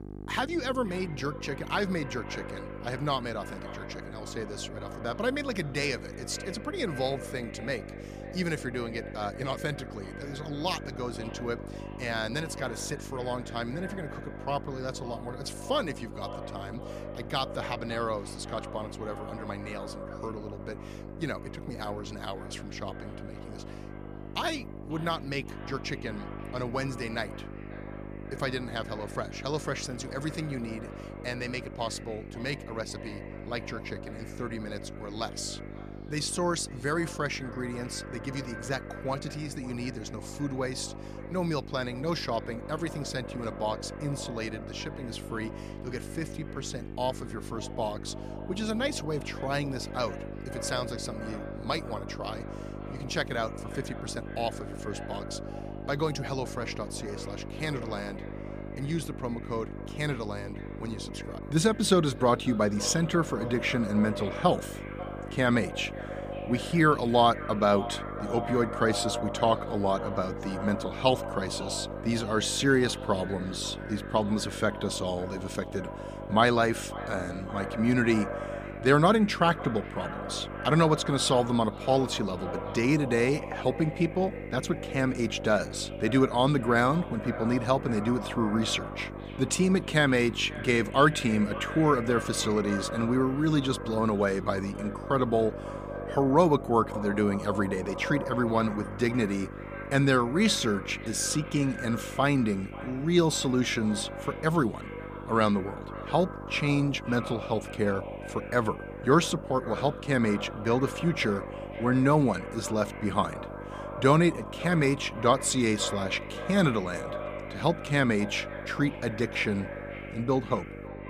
Have you ever made jerk chicken? I've made jerk chicken. I have not made authentic jerk chicken. I will say this right off the bat, but I made like a day of it. It's it's a pretty involved thing to make, even if you're doing it uh, inauthentically. There's a lot that goes into it, and then it's got to sit for a long time. And then if you're going to cook it properly, that's a lot more. It's fun if you've got the time. I got the habaneros, the scotch bonnets, whatever under my nails, and it hurt a little bit. You know, it took me hours and hours from shopping to making this. I would not make jerk chicken on a Wednesday night. If I didn't have HelloFresh, HelloFresh sends you everything you need and they make it possible to make a recipe like jerk chicken in 30 minutes or less. They source very fresh ingredients. They give you the exact quantities that you need. There's no food waste, no meal planning, no shopping. Everything sent to you in a box, insulated. The shipping is free. You'll get 50% off of your first box, which is a nice way of trying this out. If it sounds like something you might wanna try, you can check it out for 50% off of your first box by going to hellofresh.ca/canadaland and use the promo code canadaland when you subscribe. This episode is brought to you by the Center for Addiction and Mental Health, CAMH. We hear a lot about the opioid crisis, we talk a lot about the mental health crisis. These are serious problems. These problems affect us all. They've affected my life and my community. They're not intractable problems. I don't know what's going to solve them on a policy level, but day-to-day helping people, that's what CAMH does. They do it on the ground when people need help and they do it through research. The team at CAMH gave our team a tour of their facilities and we were really just blown away by the incredible heroic work that they're doing every day. They treat everyone with dignity and their research is seeking and finding real solutions for everyone around the world. Help change mental health care forever your support will help camh build a future where no one is left behind donate at camh.ca slash canadaland to help camh treat addiction and build hope